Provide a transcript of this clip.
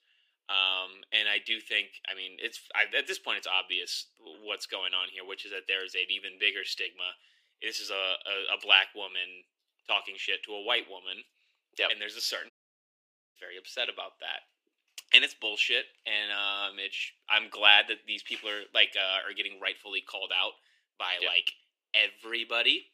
Um, and I do think I mean it's I, at this point it's obvious what's going on here, which is that there's an even bigger stigma this is a a, a black woman talking shit to a white woman yep. and there's a certain gets very upset about that and it's bullshit and um it's I'm glad that these people are like uh, are getting rightfully called out by yep. like everybody